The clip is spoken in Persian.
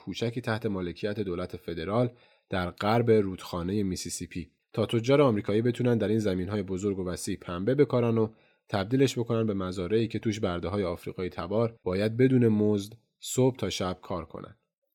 تحت مالکیت دولت فدرال در غرب رودخانه میسیسیپی تا تجار آمریکایی بتونن در این زمین های بزرگ و وسیع پنبه بکارن و تبدیلش بکنن به مزارعی که توش برده های آفریقایی تبار باید بدون مزد صبح تا شب کار کنن